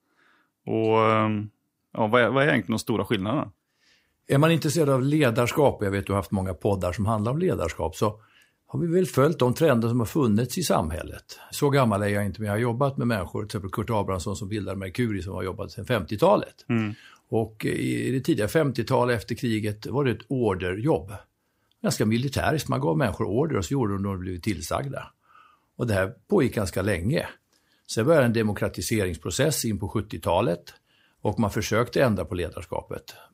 Och eh, vad, är, vad är egentligen de stora skillnaderna? Är man intresserad av ledarskap, jag vet att du har haft många poddar som handlar om ledarskap, så har vi väl följt de trender som har funnits i samhället. Så gammal är jag inte, men jag har jobbat med människor, till exempel Kurt Abrahamsson som bildar Mercury som har jobbat sedan 50-talet. Mm. Och i det tidiga 50-talet efter kriget var det ett orderjobb. Ganska militäriskt, man gav människor order och så gjorde och de det och blivit tillsagda. Och det här pågick ganska länge. Sen började det en demokratiseringsprocess in på 70-talet och man försökte ändra på ledarskapet.